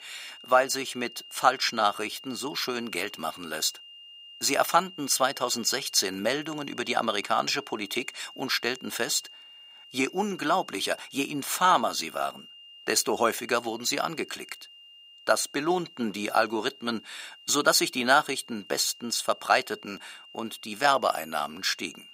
weil sich mit Falschnachrichten so schön Geld machen lässt. Sie erfanden 2016 Meldungen über die amerikanische Politik und stellten fest, je unglaublicher, je infamer sie waren, desto häufiger wurden sie angeklickt. Das belohnten die Algorithmen, so dass sich die Nachrichten bestens verbreiteten und die Werbeeinnahmen stiegen.